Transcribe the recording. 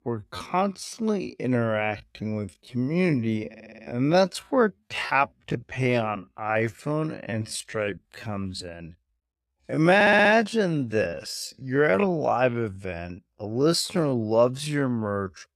We're constantly interacting with community, and that's where Tap to Pay on iPhone and Stripe comes in. Imagine this: you're at a live event, a listener loves your merch,